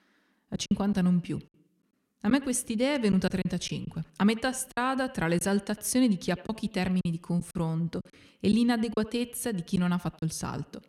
a 50 non più. A me, quest'idea è venuta a 35, a metà strada tra l'esaltazione di chi ha pochi termini di confronto e l'inadeguatezza di chi non ha fatto il salto.